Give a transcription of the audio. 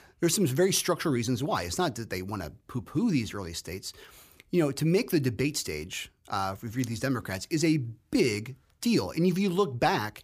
there's some very structural reasons why. It's not that they want to poo-poo these early states, you know, to make the debate stage. Uh, read these Democrats, is a big deal. And if you look back,